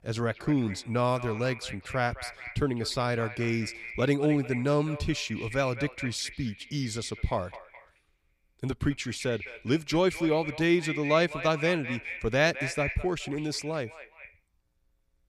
as raccoons gnaw their legs from traps, turning aside our gaze, letting only the numb tissue of valedictory speech ease us apart. And the preacher said, Live joyfully all the days of the life of thy vanity, for that is thy portion in this life.